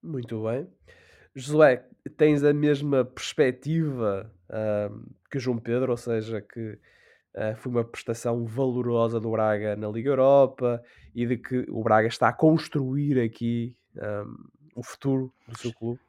Muito bem. Josué, tens a mesma perspectiva uh, que João Pedro, ou seja, que uh, foi uma prestação valorosa do Braga na Liga Europa e de que o Braga está a construir aqui um, o futuro do seu clube?